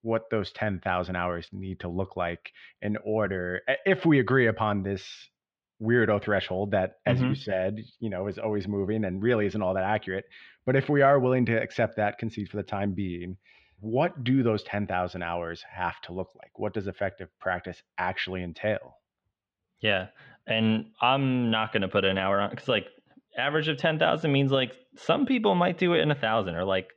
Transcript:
what those 10,000 hours need to look like in order if we agree upon this weirdo threshold that as mm-hmm. you said you know is always moving and really isn't all that accurate but if we are willing to accept that concede for the time being what do those 10,000 hours have to look like what does effective practice actually entail yeah, and I'm not gonna put an hour on because, like, average of ten thousand means like some people might do it in a thousand, or like